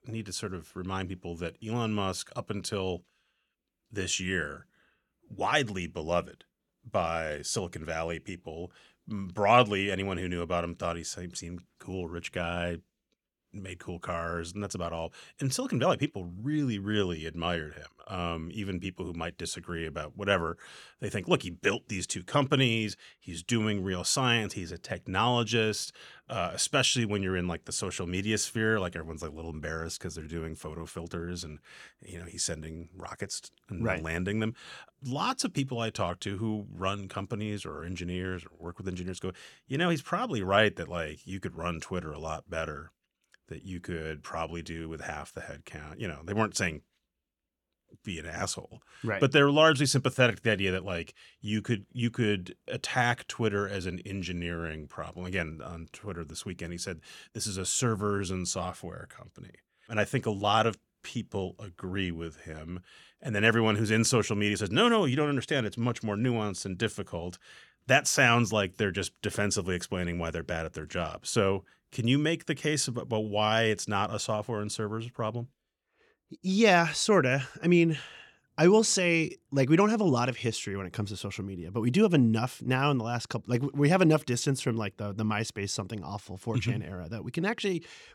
need to sort of remind people that Elon Musk, up until this year, widely beloved by Silicon Valley people. Broadly, anyone who knew about him thought he seemed cool, rich guy made cool cars and that's about all in Silicon Valley people really really admired him um, even people who might disagree about whatever they think look he built these two companies he's doing real science he's a technologist uh, especially when you're in like the social media sphere like everyone's like a little embarrassed because they're doing photo filters and you know he's sending rockets and right. landing them lots of people I talk to who run companies or engineers or work with engineers go you know he's probably right that like you could run Twitter a lot better. That you could probably do with half the headcount. You know, they weren't saying, be an asshole. Right. But they're largely sympathetic to the idea that, like you could you could attack Twitter as an engineering problem. Again, on Twitter this weekend, he said, this is a servers and software company. And I think a lot of people agree with him. And then everyone who's in social media says, no, no, you don't understand. It's much more nuanced and difficult. That sounds like they're just defensively explaining why they're bad at their job. So, can you make the case about why it's not a software and servers problem? Yeah, sort of. I mean, I will say, like, we don't have a lot of history when it comes to social media, but we do have enough now in the last couple, like, we have enough distance from, like, the, the MySpace something awful 4chan mm-hmm. era that we can actually,